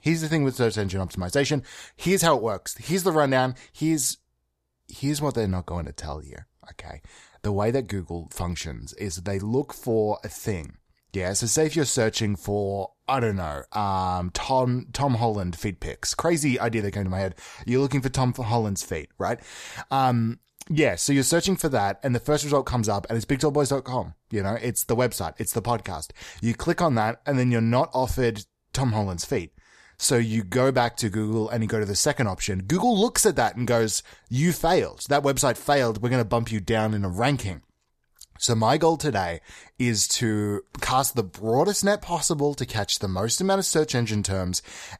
Here's the thing with search engine optimization. Here's how it works. Here's the rundown. Here's, here's what they're not going to tell you. Okay. The way that Google functions is they look for a thing. Yeah. So say if you're searching for, I don't know, um, Tom, Tom Holland feet pics crazy idea that came to my head. You're looking for Tom Holland's feet, right? Um, yeah. So you're searching for that and the first result comes up and it's bigtallboys.com. You know, it's the website. It's the podcast. You click on that and then you're not offered Tom Holland's feet. So you go back to Google and you go to the second option. Google looks at that and goes, you failed. That website failed. We're going to bump you down in a ranking. So my goal today is to cast the broadest net possible to catch the most amount of search engine terms